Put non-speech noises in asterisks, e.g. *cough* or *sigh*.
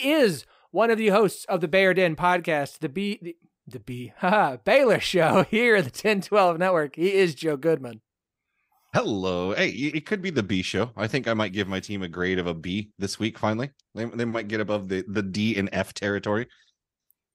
is one of the hosts of the Bayard Inn podcast, the B the, the B *laughs* Baylor Show here at the Ten Twelve Network. He is Joe Goodman. Hello. Hey, it could be the B show. I think I might give my team a grade of a B this week, finally. They, they might get above the, the D and F territory.